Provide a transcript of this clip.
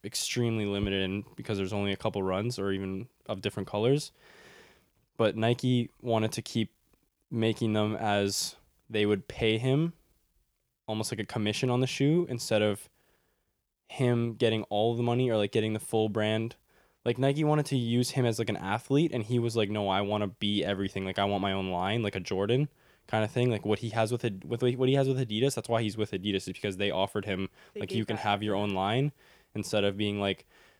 extremely limited because there's only a couple runs or even of different colors. But Nike wanted to keep making them as they would pay him almost like a commission on the shoe instead of him getting all the money or like getting the full brand. Like Nike wanted to use him as like an athlete and he was like, no, I want to be everything. Like I want my own line, like a Jordan kind of thing. Like what he has with Ad- with what he has with Adidas, that's why he's with Adidas is because they offered him the like you guy. can have your own line instead of being like,